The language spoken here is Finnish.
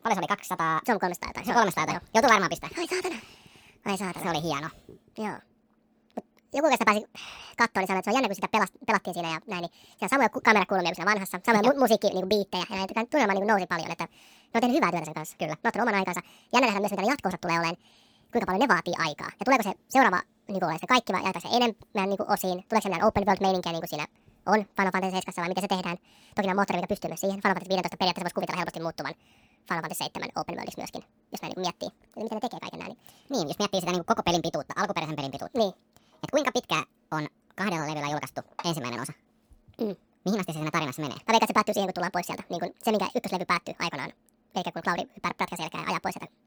paljon kak... se oli? 200? Se on 300 jotain. Se on 300, 300 se... jotain. Joo. Joutuu varmaan pistää. Ai saatana. Ai saatana. Se oli hieno. Joo joku sitä pääsi kattoon, niin sanoi, että se on jännä, kun sitä pelast- pelattiin siinä ja näin, niin siinä on samoja ku- kamerakulmia kuin siinä vanhassa, samoja mm, mu- musiikki, niin kuin biittejä ja näin, että kyllä, niin kuin nousi paljon, että ne on tehnyt hyvää työtä sen kanssa. Kyllä. Ne on ottanut oman aikansa. Jännä nähdä myös, mitä ne jatko tulee olemaan, kuinka paljon ne vaatii aikaa ja tuleeko se seuraava niin kuin olen sitten kaikki, vai se enemmän osiin. Tuleeko se mitään open world-meininkiä, niin siinä on Final Fantasy 7 vai miten se tehdään. Toki on moottori, mikä pystyy myös siihen. Final Fantasy 15 periaatteessa voisi kuvitella helposti muuttuvan Final Fantasy 7 open worldiksi myöskin, jos näin miettii. Miten ne tekee kaiken näin. Niin, jos miettii sitä koko pelin pituutta, alkuperäisen pelin pituutta. Niin. Et kuinka pitkää on kahdella levyllä julkaistu ensimmäinen osa? Mm-hmm. Mihin asti se siinä tarinassa menee? Mä veikkaan, että se päättyy siihen, kun tullaan pois sieltä. Niin kuin se, minkä ykköslevy päättyy aikanaan. Eli kun Klaudi prätkä selkää ja ajaa pois sieltä